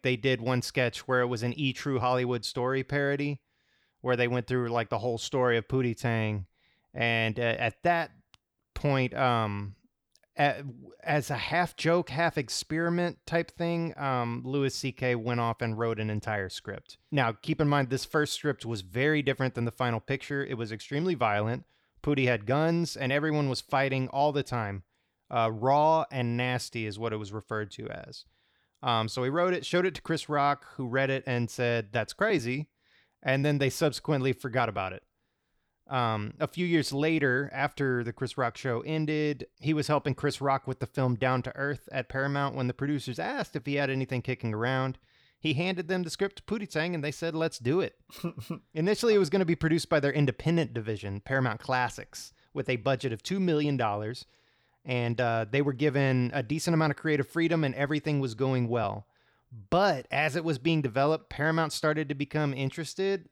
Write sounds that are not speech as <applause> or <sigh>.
they did one sketch where it was an E True Hollywood story parody, where they went through like the whole story of Pootie Tang. And uh, at that point, um, as a half joke, half experiment type thing, um, Lewis CK went off and wrote an entire script. Now, keep in mind, this first script was very different than the final picture. It was extremely violent. Pootie had guns and everyone was fighting all the time. Uh, raw and nasty is what it was referred to as. Um, so he wrote it, showed it to Chris Rock, who read it and said, That's crazy. And then they subsequently forgot about it. Um, a few years later after the Chris Rock show ended, he was helping Chris Rock with the film down to earth at Paramount when the producers asked if he had anything kicking around. He handed them the script to tang and they said let's do it <laughs> Initially it was going to be produced by their independent division Paramount Classics with a budget of two million dollars and uh, they were given a decent amount of creative freedom and everything was going well. But as it was being developed paramount started to become interested